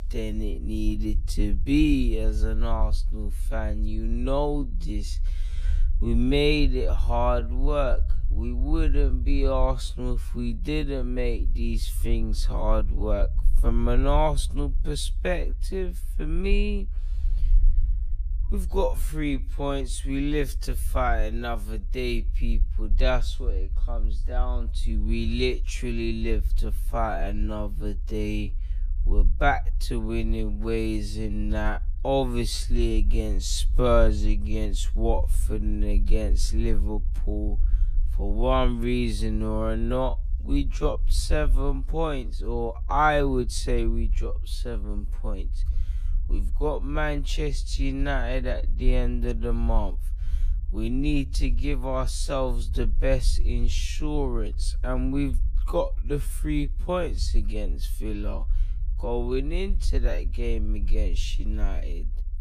than it needed to be as an Arsenal fan. You know this. We made it hard work. We wouldn't be Arsenal if we didn't make these things hard work. From an Arsenal perspective, for me. We've got three points. We live to fight another day, people. That's what it comes down to. We literally live to fight another day. We're back to winning ways in that. Obviously, against Spurs, against Watford, and against Liverpool. For one reason or another, we dropped seven points. Or I would say we dropped seven points. We've got Manchester United at the end of the month. We need to give ourselves the best insurance. And we've got the three points against Villa going into that game against United.